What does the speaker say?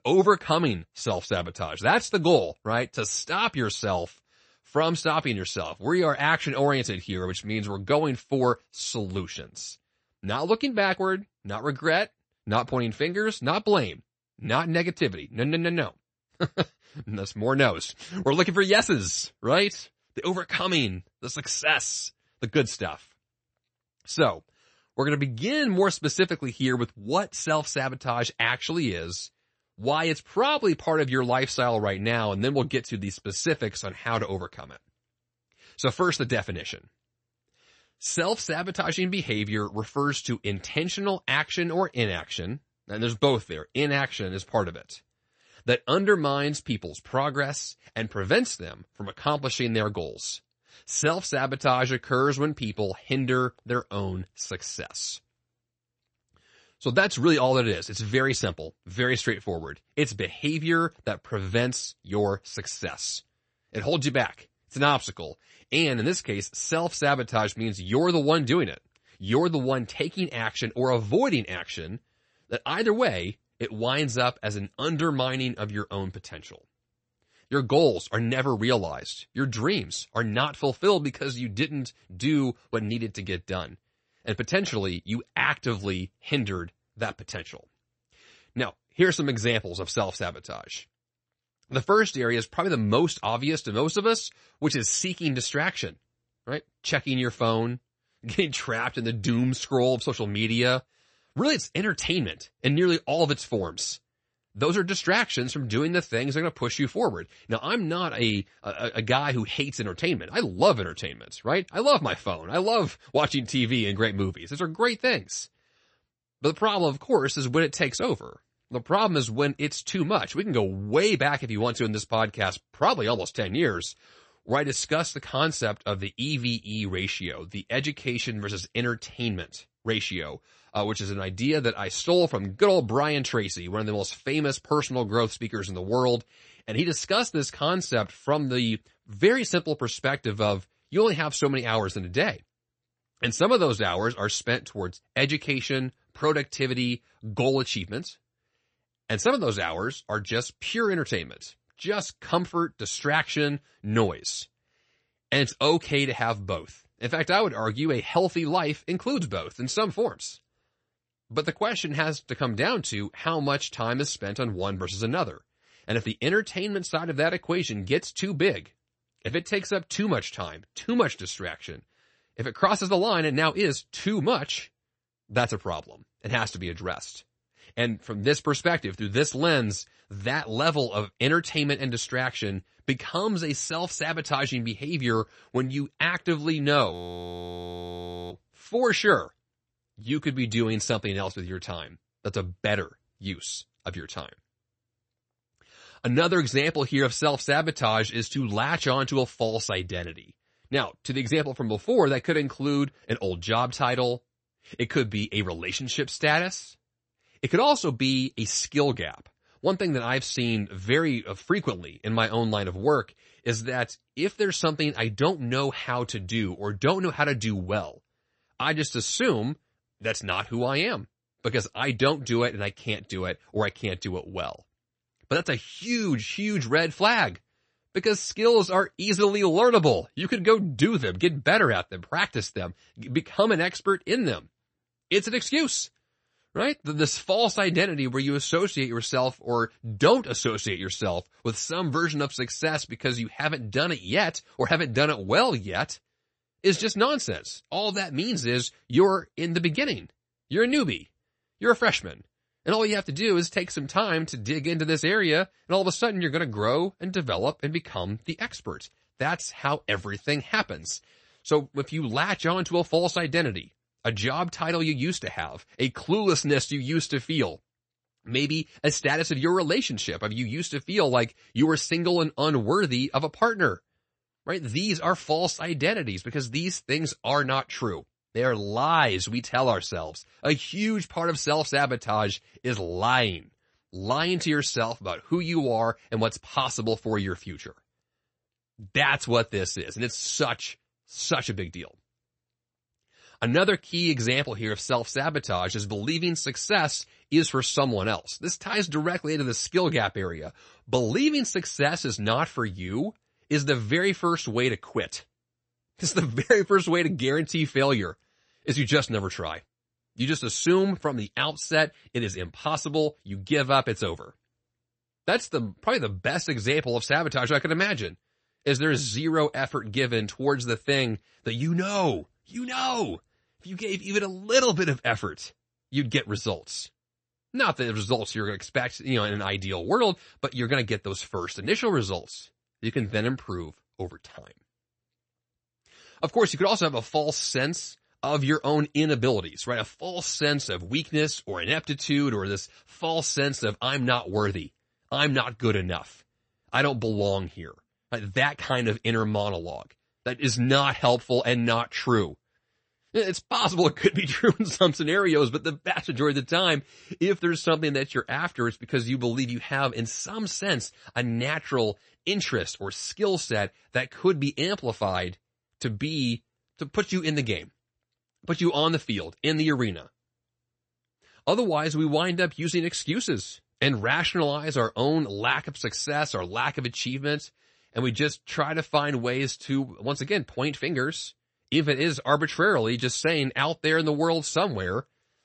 overcoming self sabotage. That's the goal, right? To stop yourself from stopping yourself. We are action oriented here, which means we're going for solutions, not looking backward, not regret, not pointing fingers, not blame, not negativity. No, no, no, no. and that's more no's. We're looking for yeses, right? The overcoming, the success, the good stuff. So, we're going to begin more specifically here with what self sabotage actually is, why it's probably part of your lifestyle right now, and then we'll get to the specifics on how to overcome it. So, first, the definition self sabotaging behavior refers to intentional action or inaction. And there's both there inaction is part of it. That undermines people's progress and prevents them from accomplishing their goals. Self sabotage occurs when people hinder their own success. So that's really all that it is. It's very simple, very straightforward. It's behavior that prevents your success, it holds you back, it's an obstacle. And in this case, self sabotage means you're the one doing it, you're the one taking action or avoiding action that either way, it winds up as an undermining of your own potential. Your goals are never realized. Your dreams are not fulfilled because you didn't do what needed to get done. And potentially, you actively hindered that potential. Now, here are some examples of self sabotage. The first area is probably the most obvious to most of us, which is seeking distraction, right? Checking your phone, getting trapped in the doom scroll of social media. Really, it's entertainment in nearly all of its forms. Those are distractions from doing the things that are going to push you forward. Now, I'm not a, a a guy who hates entertainment. I love entertainment, right? I love my phone. I love watching TV and great movies. Those are great things. But the problem, of course, is when it takes over. The problem is when it's too much. We can go way back if you want to in this podcast, probably almost ten years, where I discuss the concept of the EVE ratio, the education versus entertainment ratio uh, which is an idea that I stole from good old Brian Tracy, one of the most famous personal growth speakers in the world and he discussed this concept from the very simple perspective of you only have so many hours in a day and some of those hours are spent towards education productivity, goal achievements and some of those hours are just pure entertainment, just comfort distraction, noise and it's okay to have both. In fact, I would argue a healthy life includes both in some forms. But the question has to come down to how much time is spent on one versus another. And if the entertainment side of that equation gets too big, if it takes up too much time, too much distraction, if it crosses the line and now is too much, that's a problem. It has to be addressed. And from this perspective, through this lens, that level of entertainment and distraction becomes a self-sabotaging behavior when you actively know, for sure, you could be doing something else with your time. That's a better use of your time. Another example here of self-sabotage is to latch onto a false identity. Now, to the example from before, that could include an old job title. It could be a relationship status, it could also be a skill gap. One thing that I've seen very frequently in my own line of work is that if there's something I don't know how to do or don't know how to do well, I just assume that's not who I am because I don't do it and I can't do it or I can't do it well. But that's a huge, huge red flag because skills are easily learnable. You could go do them, get better at them, practice them, become an expert in them. It's an excuse right this false identity where you associate yourself or don't associate yourself with some version of success because you haven't done it yet or haven't done it well yet is just nonsense all that means is you're in the beginning you're a newbie you're a freshman and all you have to do is take some time to dig into this area and all of a sudden you're going to grow and develop and become the expert that's how everything happens so if you latch on to a false identity a job title you used to have, a cluelessness you used to feel, maybe a status of your relationship, of you used to feel like you were single and unworthy of a partner, right? These are false identities because these things are not true. They are lies we tell ourselves. A huge part of self sabotage is lying, lying to yourself about who you are and what's possible for your future. That's what this is. And it's such, such a big deal. Another key example here of self-sabotage is believing success is for someone else. This ties directly into the skill gap area. Believing success is not for you is the very first way to quit. It's the very first way to guarantee failure is you just never try. You just assume from the outset it is impossible, you give up, it's over. That's the probably the best example of sabotage I could imagine is there is zero effort given towards the thing that you know, you know. If you gave even a little bit of effort, you'd get results. Not the results you're going to expect in an ideal world, but you're going to get those first initial results. You can then improve over time. Of course, you could also have a false sense of your own inabilities, right? A false sense of weakness or ineptitude, or this false sense of, I'm not worthy. I'm not good enough. I don't belong here. Right? That kind of inner monologue that is not helpful and not true. It's possible it could be true in some scenarios, but the vast majority of the time, if there's something that you're after, it's because you believe you have, in some sense, a natural interest or skill set that could be amplified to be, to put you in the game, put you on the field, in the arena. Otherwise, we wind up using excuses and rationalize our own lack of success, our lack of achievement. And we just try to find ways to, once again, point fingers if it is arbitrarily just saying out there in the world somewhere